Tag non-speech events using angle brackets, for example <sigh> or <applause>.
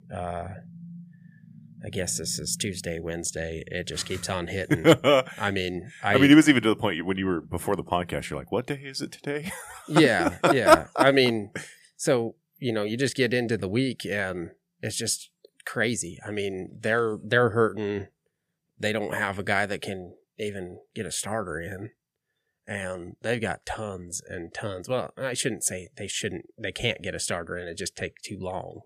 Uh, I guess this is Tuesday, Wednesday. It just keeps on hitting. <laughs> I mean, I, I mean, it was even to the point when you were before the podcast. You are like, "What day is it today?" <laughs> yeah, yeah. I mean, so you know, you just get into the week and it's just crazy. I mean, they're they're hurting. They don't have a guy that can even get a starter in, and they've got tons and tons. Well, I shouldn't say they shouldn't. They can't get a starter in. It just takes too long,